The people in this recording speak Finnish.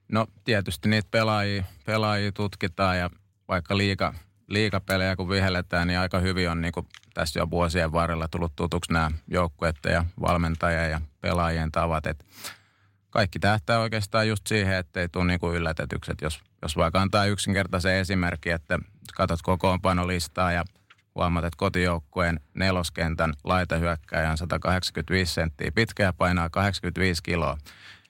No tietysti niitä pelaajia, pelaajia tutkitaan ja vaikka liika pelejä kun viheletään, niin aika hyvin on niin tässä jo vuosien varrella tullut tutuksi nämä joukkueet ja valmentajien ja pelaajien tavat, että kaikki tähtää oikeastaan just siihen, ettei ei tule niin yllätetykset. Jos, jos vaikka antaa yksinkertaisen esimerkki, että katot kokoonpanolistaa ja huomaat, että kotijoukkueen neloskentän laita on 185 senttiä pitkä ja painaa 85 kiloa,